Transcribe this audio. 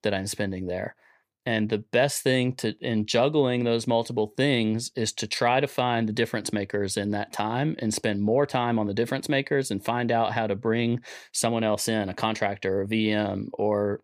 that i'm spending there and the best thing to in juggling those multiple things is to try to find the difference makers in that time and spend more time on the difference makers and find out how to bring someone else in a contractor a vm or